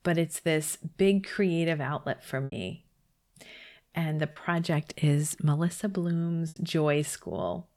but it's this big creative outlet for me. And the project is Melissa Bloom's Joy School.